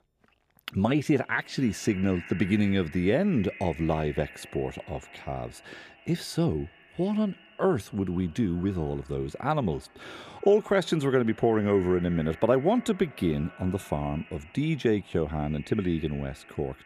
might it actually signal the beginning of the end of live export of calves if so what on earth would we do with all of those animals all questions we're going to be pouring over in a minute but i want to begin on the farm of dj kohan and timoleague in west cork